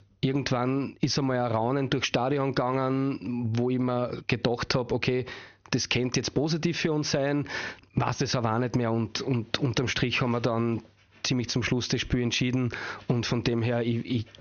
Irgendwann ist einmal ein Raunen durchs Stadion gegangen, wo ich mir gedacht habe, okay, das könnte jetzt positiv für uns sein, was das aber auch nicht mehr. Und, und unterm Strich haben wir dann ziemlich zum Schluss das Spiel entschieden. Und von dem her, ich, ich